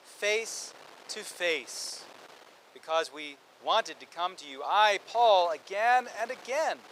face to face, because we wanted to come to you, I, Paul, again and again,